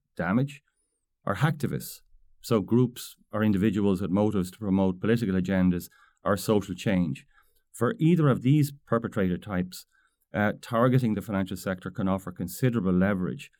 damage or hacktivists. So groups or individuals with motives to promote political agendas or social change. For either of these perpetrator types, uh, targeting the financial sector can offer considerable leverage